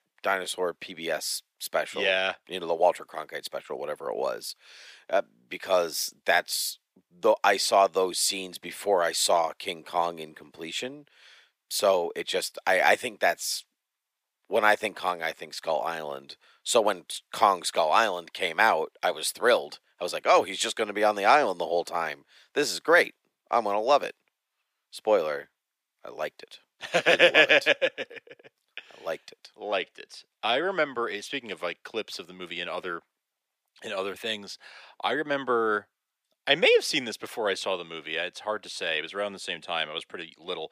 dinosaur PBS. Special, yeah. You know the Walter Cronkite special, whatever it was, uh, because that's the I saw those scenes before I saw King Kong in completion. So it just, I, I think that's when I think Kong, I think Skull Island. So when Kong Skull Island came out, I was thrilled. I was like, oh, he's just going to be on the island the whole time. This is great. I'm going to love it. Spoiler, I liked it. liked it liked it I remember speaking of like clips of the movie and other and other things I remember I may have seen this before I saw the movie it's hard to say it was around the same time I was pretty little